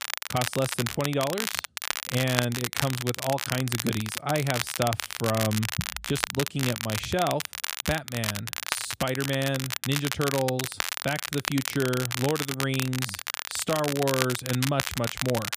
costs less than $20 and it comes with all kinds of goodies i have stuff from just looking at my shelf Batman, Spider Man, Ninja Turtles, Back to the Future, Lord of the Rings, Star Wars, and much, much more.